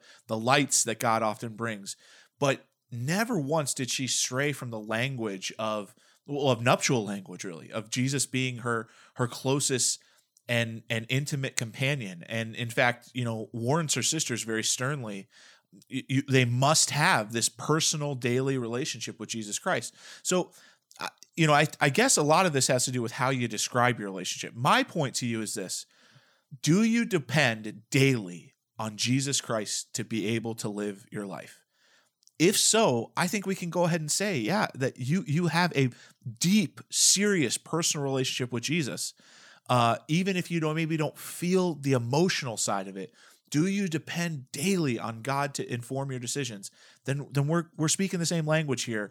the lights that God often brings, but never once did she stray from the language of well of nuptial language really of jesus being her, her closest and and intimate companion and in fact you know warns her sisters very sternly you, they must have this personal daily relationship with jesus christ so you know I, I guess a lot of this has to do with how you describe your relationship my point to you is this do you depend daily on jesus christ to be able to live your life if so, I think we can go ahead and say, yeah, that you, you have a deep, serious personal relationship with Jesus. Uh, even if you don't, maybe don't feel the emotional side of it, do you depend daily on God to inform your decisions? Then then we're, we're speaking the same language here.